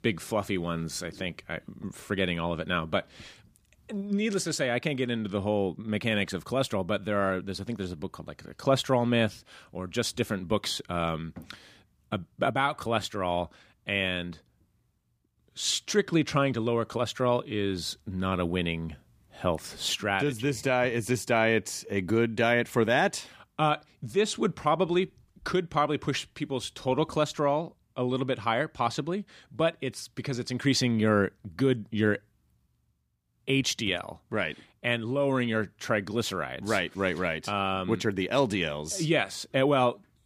big, fluffy ones, I think. I'm forgetting all of it now. But needless to say, I can't get into the whole mechanics of cholesterol, but there are – I think there's a book called, like, The Cholesterol Myth or just different books um, ab- about cholesterol, and strictly trying to lower cholesterol is not a winning health strategy. Does this di- is this diet a good diet for that? Uh, this would probably could probably push people's total cholesterol a little bit higher, possibly, but it's because it's increasing your good your HDL, right and lowering your triglycerides, right, right right. Um, which are the LDLs. Yes. Uh, well,